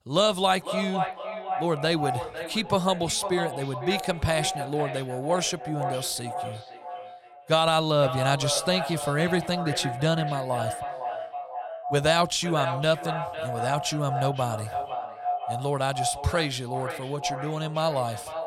love like you, Lord. They would keep a humble spirit, they would be compassionate, Lord. They will worship you and they'll seek you. God, I love you, and I just thank you for everything that you've done in my life. Without you, I'm nothing, and without you, I'm nobody. And Lord, I just praise you, Lord, for what you're doing in my life